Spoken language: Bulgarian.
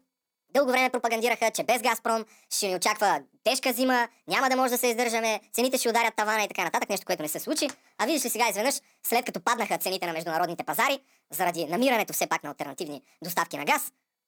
дълго време пропагандираха, че без газпром ще ни очаква тежка зима. Няма да може да се издържаме, цените ще ударят Тавана и така нататък, нещо, което не се случи. А, видиш ли сега изведнъж, след като паднаха цените на международните пазари заради намирането все пак на альтернативни доставки на газ,